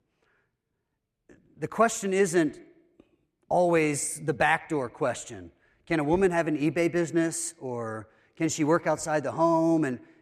The question isn 't always the backdoor question: Can a woman have an eBay business or can she work outside the home and